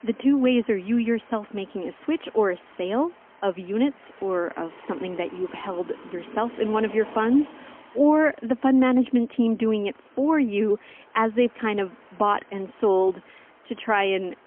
the two ways are you yourself making a switch or a sale. Of units or of something that you've held yourself in one of your funds, or the fund management team doing it for you as they've kind of bought and sold to try and